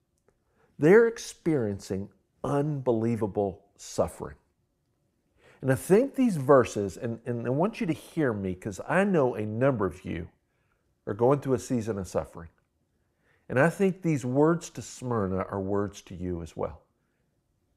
they're experiencing unbelievable suffering. And I think these verses, and, and I want you to hear me because I know a number of you are going through a season of suffering. And I think these words to Smyrna are words to you as well.